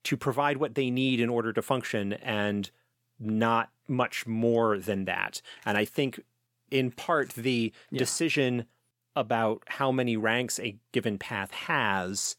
to provide what they need in order to function and not much more than that. And I think in part the yeah. decision. About how many ranks a given path has